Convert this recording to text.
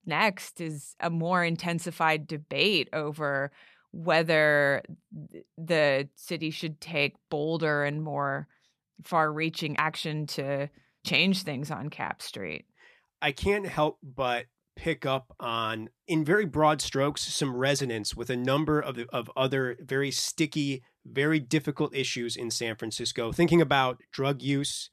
next is a more intensified debate over whether th- the city should take bolder and more far reaching action to change things on Cap Street. I can't help but pick up on, in very broad strokes, some resonance with a number of, of other very sticky very difficult issues in San Francisco thinking about drug use